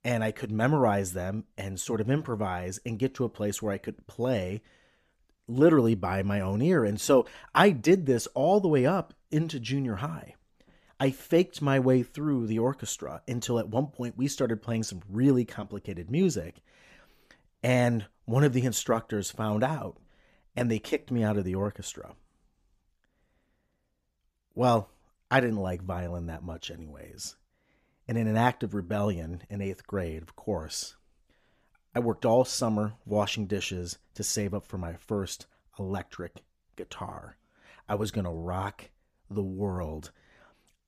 And I could memorize them and sort of improvise and get to a place where I could play literally by my own ear. And so I did this all the way up into junior high. I faked my way through the orchestra until at one point we started playing some really complicated music. And one of the instructors found out and they kicked me out of the orchestra. Well, I didn't like violin that much, anyways. And in an act of rebellion in eighth grade, of course, I worked all summer washing dishes to save up for my first electric guitar. I was gonna rock the world.